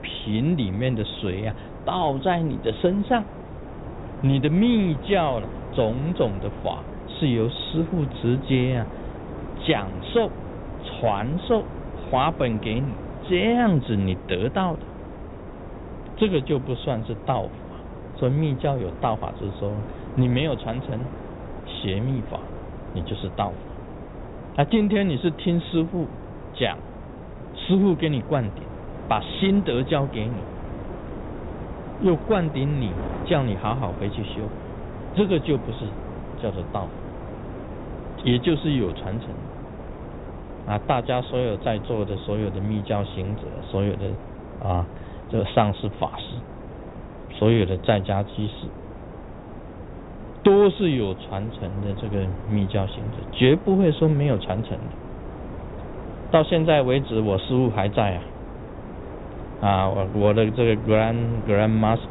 瓶里面的水啊，倒在你的身上，你的密教了、啊、种种的法，是由师傅直接啊讲授、传授、划本给你，这样子你得到的，这个就不算是道法。说密教有道法之说，你没有传承，邪密法，你就是道法。啊，今天你是听师父讲，师父给你灌顶，把心得教给你，又灌顶你，叫你好好回去修法，这个就不是叫做道法，也就是有传承。啊，大家所有在座的所有的密教行者，所有的啊，这个上师法师。所有的在家居士都是有传承的，这个密教行者绝不会说没有传承的。到现在为止，我师傅还在啊，啊，我我的这个 grand